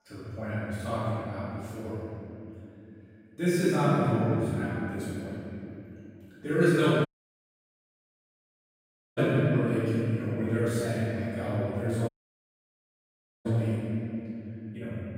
to the point I was talking about before, this is on the voters now at this point. There is no limit where they can, you know, where they're saying like, oh, well, there's only, you know,